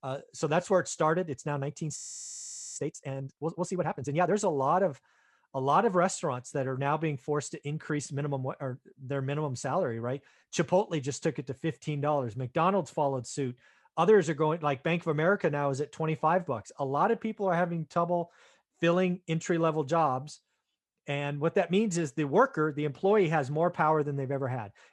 so that's where it started it's now 19 states and we'll, we'll see what happens and yeah there's a lot of a lot of restaurants that are now being forced to increase minimum or their minimum salary right chipotle just took it to $15 mcdonald's followed suit others are going like bank of america now is at 25 bucks a lot of people are having trouble filling entry-level jobs and what that means is the worker, the employee has more power than they've ever had.